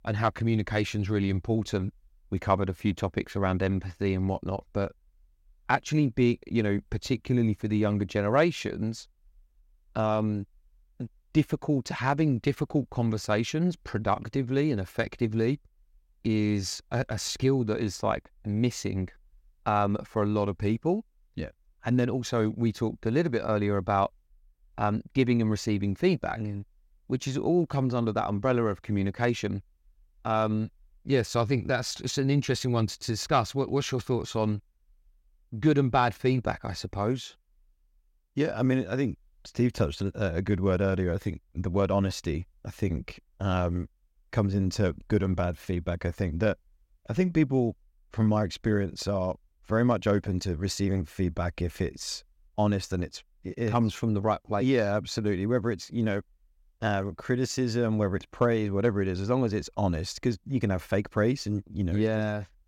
and how communication is really important. We covered a few topics around empathy and whatnot, but actually, be you know, particularly for the younger generations, um, difficult having difficult conversations productively and effectively is a, a skill that is like missing um, for a lot of people. Yeah, and then also we talked a little bit earlier about um, giving and receiving feedback. Yeah. Which is all comes under that umbrella of communication. Um, yes, yeah, so I think that's an interesting one to discuss. What, what's your thoughts on good and bad feedback? I suppose. Yeah, I mean, I think Steve touched a good word earlier. I think the word honesty. I think um, comes into good and bad feedback. I think that I think people, from my experience, are very much open to receiving feedback if it's honest and it's, it comes from the right way. Yeah, absolutely. Whether it's you know. Uh, criticism, whether it's praise, whatever it is, as long as it's honest, because you can have fake praise, and you know, yeah.